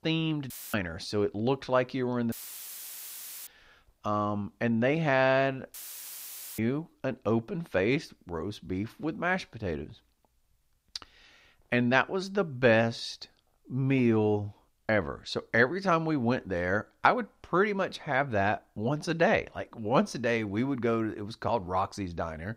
themed diner. So it looked like you were in the Um, and they had menu an open faced roast beef with mashed potatoes and that was the best meal ever. So every time we went there, I would pretty much have that once a day. Like once a day we would go to it was called Roxy's Diner.